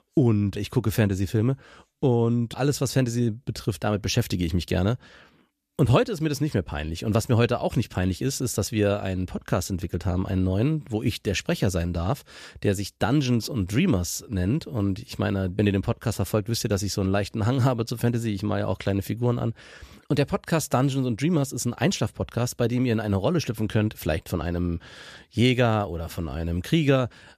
und ich gucke Fantasy-Filme. Und alles, was Fantasy betrifft, damit beschäftige ich mich gerne. Und heute ist mir das nicht mehr peinlich. Und was mir heute auch nicht peinlich ist, ist, dass wir einen Podcast entwickelt haben, einen neuen, wo ich der Sprecher sein darf, der sich Dungeons und Dreamers nennt. Und ich meine, wenn ihr den Podcast verfolgt, wisst ihr, dass ich so einen leichten Hang habe zu Fantasy. Ich mache ja auch kleine Figuren an. Und der Podcast Dungeons und Dreamers ist ein Einschlafpodcast, bei dem ihr in eine Rolle schlüpfen könnt, vielleicht von einem Jäger oder von einem Krieger,